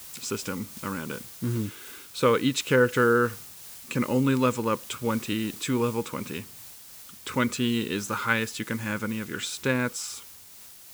system around it. Mm-hmm. So each character can only level up 20 to level 20 20 is the highest you can have any of your stats